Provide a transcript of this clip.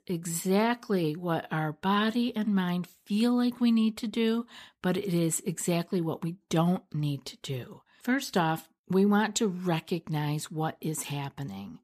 exactly what our body and mind feel like we need to do, but it is exactly what we don't need to do. First off, we want to recognize what is happening.